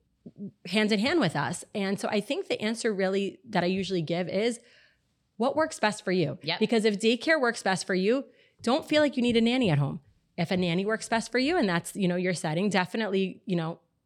hand in hand with us. And so I think the answer really that I usually give is what works best for you? Yep. Because if daycare works best for you, don't feel like you need a nanny at home. If a nanny works best for you and that's, you know, your setting, definitely, you know,